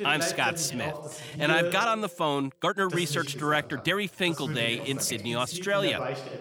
I'm Scott Smith, and I've got on the phone Gartner research director Derry Finkelday in Sydney, Australia,